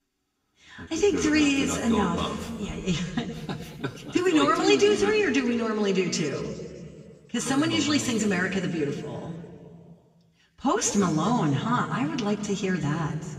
like I it's think three enough. is enough. Go above, yeah, yeah. yeah. do we normally like do three even... or do we normally do two? Because someone usually know. sings America the Beautiful. Post okay. Malone, huh? I would like to hear that.